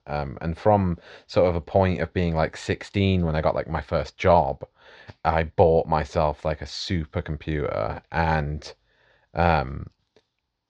Um, and from sort of a point of being like 16 when I got like my first job, I bought myself like a super computer. And um,